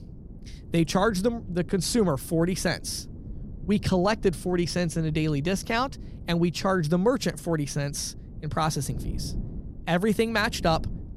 they charged them, the consumer 40 cents we collected 40 cents in a daily discount and we charged the merchant 40 cents in processing fees. Everything matched up,